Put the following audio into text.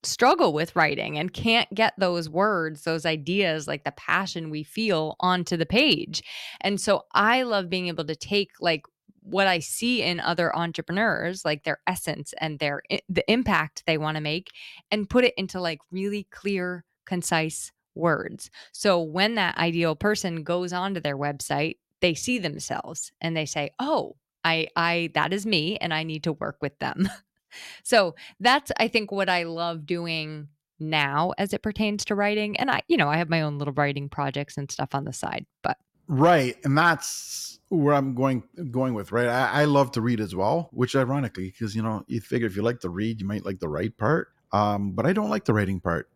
struggle with writing and can't get those words those ideas like the passion we feel onto the page. And so I love being able to take like what I see in other entrepreneurs, like their essence and their the impact they want to make and put it into like really clear concise words. So when that ideal person goes onto their website, they see themselves and they say, "Oh, I I that is me and I need to work with them." so that's i think what i love doing now as it pertains to writing and i you know i have my own little writing projects and stuff on the side but right and that's where i'm going going with right i, I love to read as well which ironically because you know you figure if you like to read you might like the right part um, but i don't like the writing part